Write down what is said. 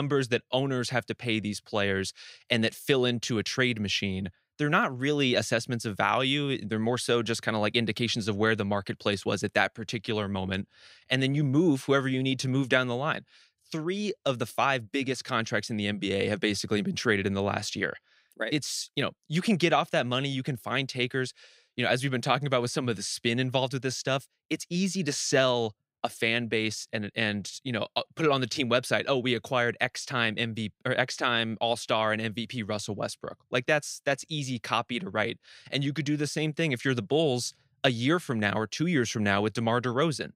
that owners have to pay these players and that fill into a trade machine they're not really assessments of value they're more so just kind of like indications of where the marketplace was at that particular moment and then you move whoever you need to move down the line three of the five biggest contracts in the nba have basically been traded in the last year right it's you know you can get off that money you can find takers you know, as we've been talking about with some of the spin involved with this stuff, it's easy to sell a fan base and and you know put it on the team website. Oh, we acquired X time MVP or X time All Star and MVP Russell Westbrook. Like that's that's easy copy to write. And you could do the same thing if you're the Bulls a year from now or two years from now with Demar Derozan.